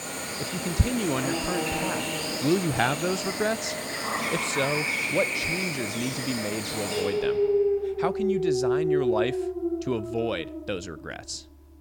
If you continue on your current path, will you have those regrets? If so, what changes need to be made to avoid them? How can you design your life to avoid those regrets?